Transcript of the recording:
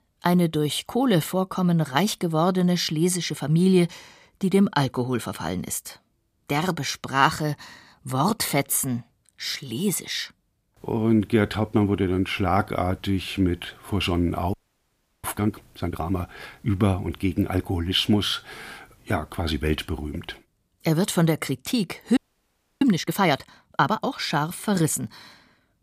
eine durch Kohlevorkommen reich gewordene schlesische Familie, die dem Alkohol verfallen ist. Derbe Sprache, Wortfetzen, schlesisch. Und Gerd Hauptmann wurde dann schlagartig mit vor Sonnenaufgang. Aufgang sein Drama über und gegen Alkoholismus, ja, quasi weltberühmt. Er wird von der Kritik hymnisch gefeiert, aber auch scharf verrissen,